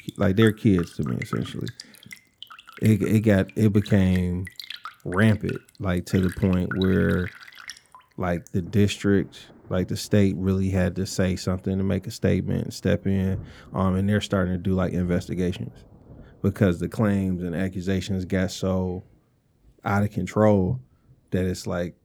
like they're kids to me essentially. It it got it became rampant, like to the point where, like the district. Like the state really had to say something to make a statement and step in. Um, and they're starting to do like investigations because the claims and accusations got so out of control that it's like